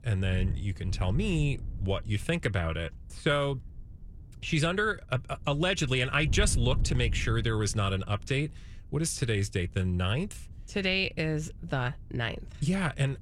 and then you can tell me what you think about it so she's under uh, allegedly and i just looked to make sure there was not an update what is today's date the ninth today is the ninth yeah and